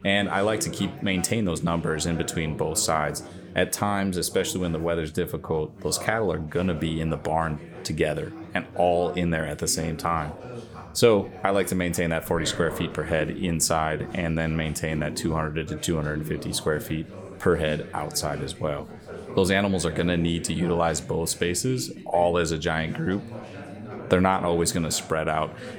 and I like to keep maintain those numbers in between both sides at times especially when the weather's difficult those cattle are going to be in the barn together and all in there at the same time so I like to maintain that 40 square feet per head inside and then maintain that 200 to 250 square feet per head outside as well those animals are gonna to need to utilize both spaces all as a giant group. They're not always gonna spread out